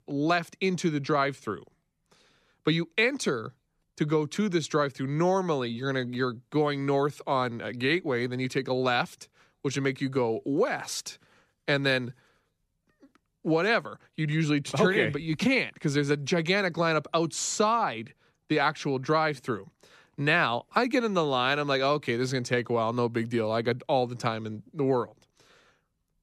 left into the drive-through. But you enter to go to this drive-through. Normally, you're gonna you're going north on a Gateway, then you take a left, which would make you go west, and then. Whatever, you'd usually turn okay. in, but you can't because there's a gigantic lineup outside the actual drive through. Now, I get in the line, I'm like, okay, this is gonna take a while, no big deal. I got all the time in the world.